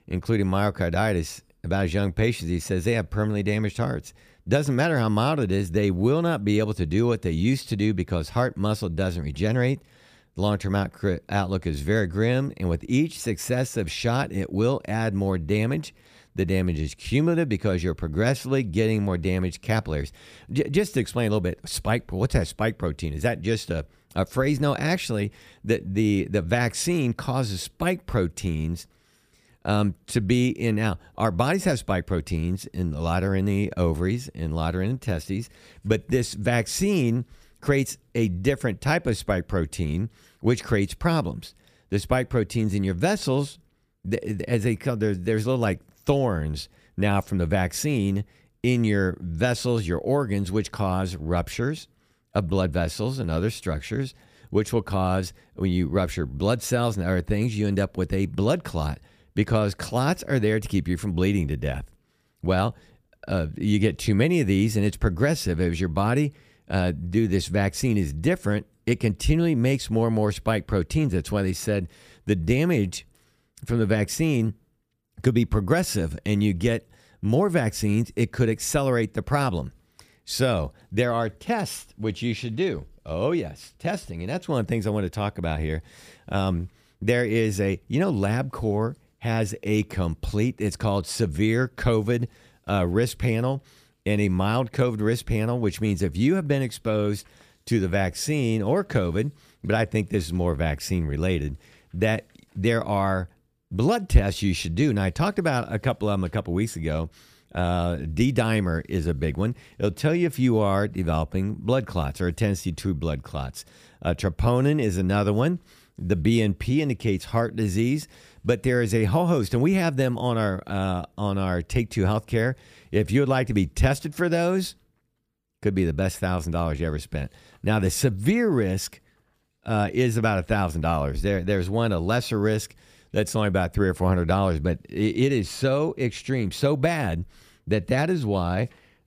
including myocarditis about his young patients he says they have permanently damaged hearts doesn't matter how mild it is they will not be able to do what they used to do because heart muscle doesn't regenerate the long-term outlook is very grim and with each successive shot it will add more damage the damage is cumulative because you're progressively getting more damaged capillaries J- just to explain a little bit spike what's that spike protein is that just a, a phrase no actually the, the, the vaccine causes spike proteins um, to be in, now, uh, our bodies have spike proteins, and a lot are in the ovaries, and a lot are in the testes, but this vaccine creates a different type of spike protein, which creates problems. The spike proteins in your vessels, the, as they there's a little like thorns now from the vaccine in your vessels, your organs, which cause ruptures of blood vessels and other structures, which will cause, when you rupture blood cells and other things, you end up with a blood clot. Because clots are there to keep you from bleeding to death. Well, uh, you get too many of these, and it's progressive. As your body uh, do this vaccine is different; it continually makes more and more spike proteins. That's why they said the damage from the vaccine could be progressive, and you get more vaccines, it could accelerate the problem. So there are tests which you should do. Oh yes, testing, and that's one of the things I want to talk about here. Um, there is a you know lab core has a complete it's called severe covid uh, risk panel and a mild covid risk panel which means if you have been exposed to the vaccine or covid but i think this is more vaccine related that there are blood tests you should do and i talked about a couple of them a couple of weeks ago uh, d-dimer is a big one it'll tell you if you are developing blood clots or a tendency to blood clots uh, troponin is another one the bnp indicates heart disease but there is a whole host, and we have them on our uh, on our take two Healthcare. If you would like to be tested for those, could be the best thousand dollars you ever spent. Now the severe risk uh, is about thousand dollars. There, there's one a lesser risk that's only about three or four hundred dollars. But it is so extreme, so bad that that is why